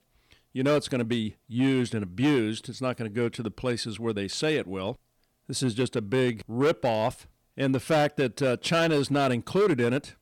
you know, it's going to be used and abused. It's not going to go to the places where they say it will. This is just a big ripoff. And the fact that uh, China is not included in it